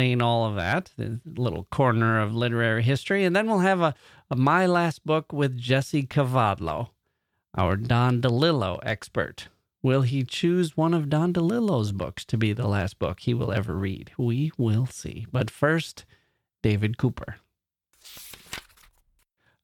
all of that, the little corner of literary history, and then we'll have a, a My Last Book with Jesse Cavadlo, our Don DeLillo expert. Will he choose one of Don DeLillo's books to be the last book he will ever read? We will see. But first, David Cooper.